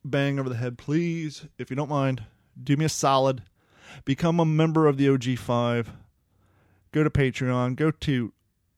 bang over the head please if you don't mind do me a solid become a member of the og5 go to patreon go to